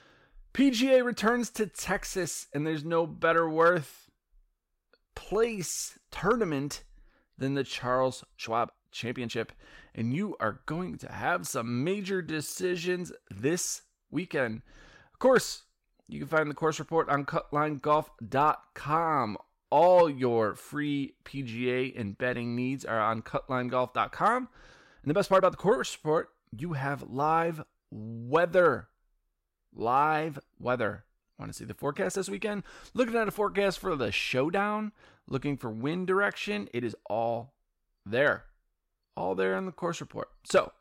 pga returns to texas, and there's no better worth. Place tournament than the Charles Schwab Championship. And you are going to have some major decisions this weekend. Of course, you can find the course report on cutlinegolf.com. All your free PGA and betting needs are on cutlinegolf.com. And the best part about the course report, you have live weather. Live weather want to see the forecast this weekend looking at a forecast for the showdown looking for wind direction it is all there all there in the course report so